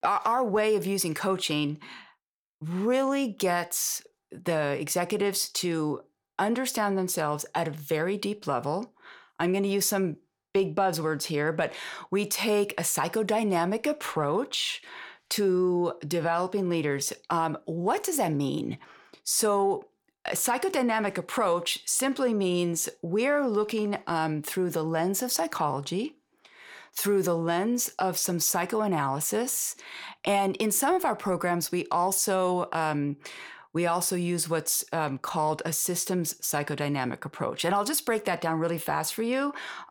Our, our way of using coaching really gets the executives to understand themselves at a very deep level. I'm going to use some big buzzwords here, but we take a psychodynamic approach to developing leaders. Um, what does that mean? So a psychodynamic approach simply means we're looking um, through the lens of psychology, through the lens of some psychoanalysis. And in some of our programs, we also um, we also use what's um, called a systems psychodynamic approach. And I'll just break that down really fast for you,